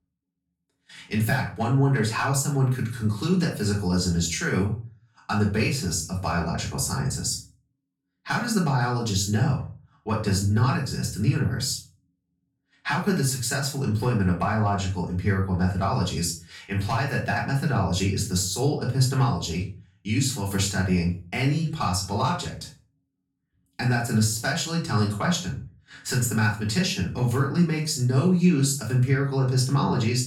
In fact, one wonders how someone could conclude that physicalism is true on the basis of biological sciences. How does the biologist know what does not exist in the universe? How could the successful employment of biological empirical methodologies imply that that methodology is the sole epistemology useful for studying any possible object? And that's an especially telling question, since the mathematician overtly makes no use of empirical epistemologies